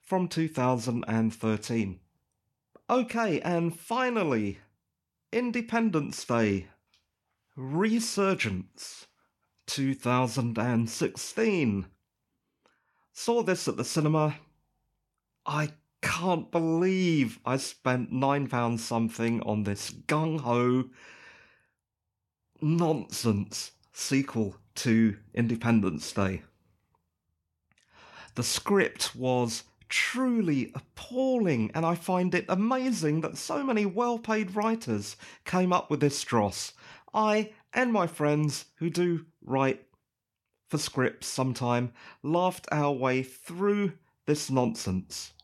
from 2013 okay and finally independence day resurgence 2016 saw this at the cinema i can't believe i spent nine pounds something on this gung-ho Nonsense sequel to Independence Day. The script was truly appalling, and I find it amazing that so many well paid writers came up with this dross. I and my friends who do write for scripts sometime laughed our way through this nonsense.